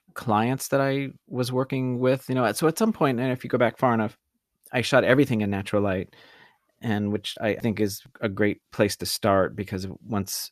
clients that I was working with, you know, so at some point and if you go back far enough, I shot everything in natural light and which I think is a great place to start because once